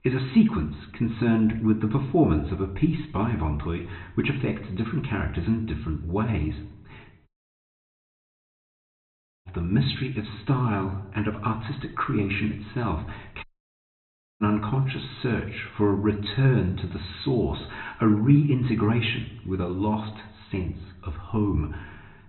is a sequence concerned with the performance of a piece by Vontoy, which affects different characters in different ways. the mystery of style and of artistic creation itself, characterized an unconscious search for a return to the source, a reintegration with a lost sense of home.